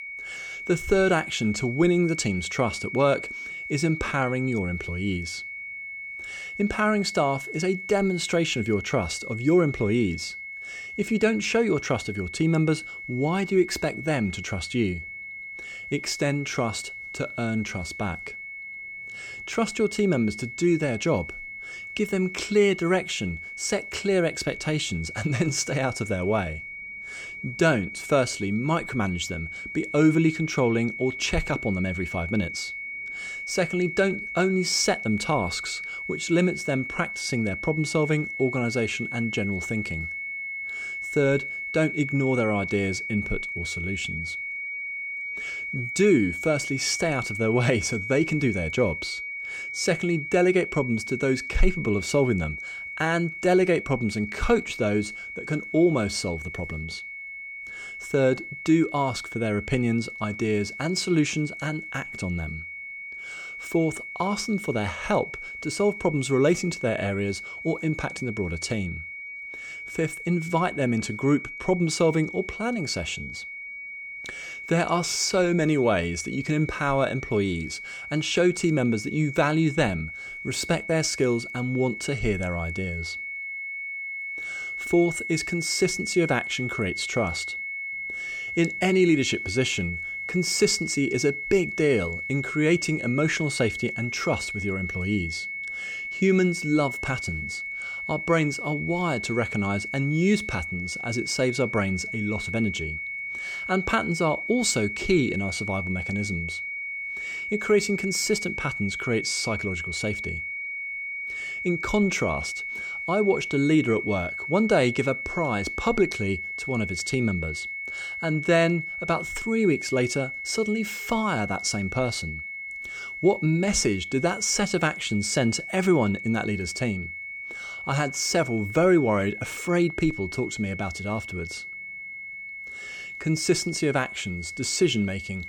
The third action to winning the team's trust at work is empowering your employees. Empowering staff is a demonstration of your trust of your employees. If you don't show your trust of your team members, why do you expect them to trust you? Extend trust to earn trust back. Trust your team members to do their job. Give them clear direction, set clear expectations and then stay out of their way. Don't, firstly, micromanage them, be overly controlling or check up on them every five minutes. Secondly, don't only set them tasks, which limits them practicing their problem solving, organisation and general thinking. Third, don't ignore their ideas, input or solutions. Do, firstly, stay out of their way so they can do their jobs. Secondly, delegate problems to those capable of solving them. And delegate problems and coach those that can almost solve the problems. Third, do ask for their opinions, ideas and solutions and act on them. Fourth, ask them for their help to solve problems relating to their areas or impacting the broader team. Fifth, invite them into group, problem solving or planning sessions. There are so many ways that you can empower employees and show team members that you value them, respect their skills and want to hear their ideas. Fourth is consistency of action creates trust. In any leadership position, consistency is a big deal in creating emotional safety and trust with your employees. Humans love patterns. Our brains are wired to recognize and use patterns as it saves our brains a lot of energy and patterns are also key in our survival mechanisms. In creating consistent patterns creates psychological safety. In contrast, I watched a leader at work one day give a prize publicly to one of his team members, and then, about three weeks later, suddenly fire that same person. What message did that set of actions send to everyone in that leader's team? I had several very worried, afraid people talk to me about it afterwards. Consistency of actions, decision making,